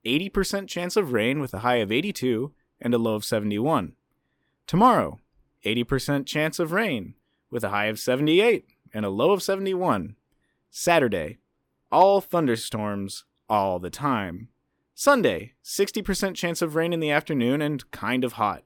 80% chance of rain with a high of 82 and a low of 71. Tomorrow, 80% chance of rain with a high of 78 and a low of 71. Saturday, all thunderstorms all the time. Sunday, 60% chance of rain in the afternoon and kind of hot.